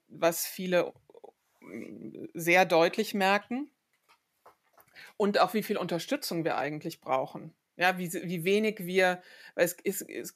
was viele sehr deutlich merken und auch wie viel Unterstützung wir eigentlich brauchen ja wie wie wenig wir weil es ist, es